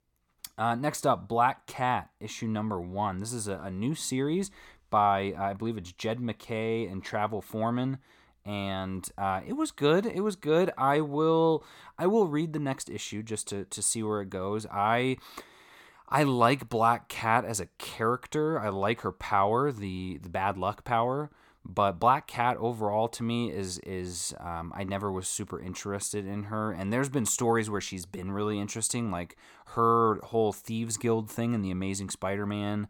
Uh, next up, Black Cat issue number one. This is a, a new series by I believe it's Jed McKay and Travel Foreman, and uh, it was good. It was good. I will. I will read the next issue just to, to see where it goes. I I like Black Cat as a character. I like her power, the the bad luck power but black cat overall to me is is um, i never was super interested in her and there's been stories where she's been really interesting like her whole thieves guild thing in the amazing spider-man